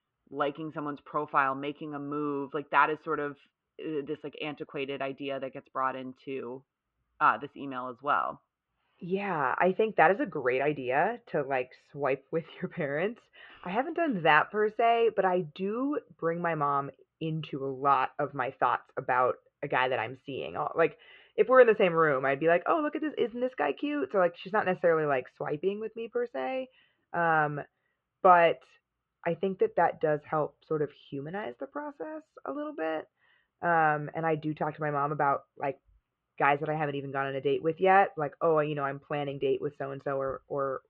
liking someone's profile making a move like that is sort of this like antiquated idea that gets brought into uh, this email as well yeah, I think that is a great idea to like swipe with your parents. I haven't done that per se, but I do bring my mom into a lot of my thoughts about a guy that I'm seeing. Like if we're in the same room, I'd be like, "Oh, look at this. Isn't this guy cute?" So like she's not necessarily like swiping with me per se, um but I think that that does help sort of humanize the process a little bit. Um and I do talk to my mom about like guys that i haven't even gone on a date with yet like oh you know i'm planning date with so and so or or